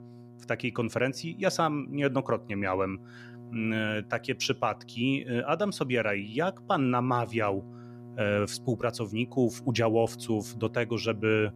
w takiej konferencji. Ja sam niejednokrotnie miałem takie przypadki. Adam Sobieraj, jak pan namawiał współpracowników, udziałowców do tego, żeby